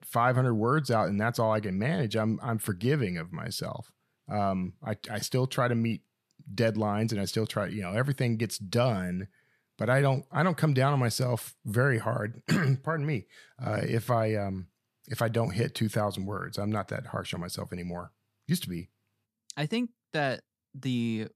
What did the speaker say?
500 words out and that's all I can manage I' I'm, I'm forgiving of myself um, I, I still try to meet deadlines and I still try you know everything gets done but I don't I don't come down on myself very hard pardon me uh if I um if I don't hit 2000 words I'm not that harsh on myself anymore used to be I think that the